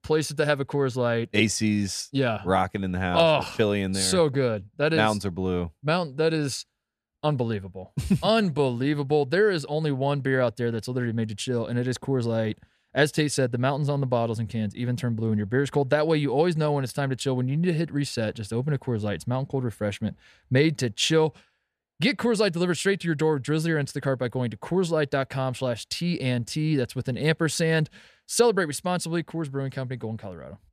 places to have a Coors Light. AC's. Yeah. Rocking in the house. Oh, Philly in there. So good. That is. Mountains are blue. Mountain. That is. Unbelievable. Unbelievable. There is only one beer out there that's literally made to chill, and it is Coors Light. As Tate said, the mountains on the bottles and cans even turn blue when your beer is cold. That way you always know when it's time to chill. When you need to hit reset, just open a Coors Light. It's mountain cold refreshment made to chill. Get Coors Light delivered straight to your door with Drizzly or into the cart by going to CoorsLight.com slash TNT. That's with an ampersand. Celebrate responsibly. Coors Brewing Company, Golden, Colorado.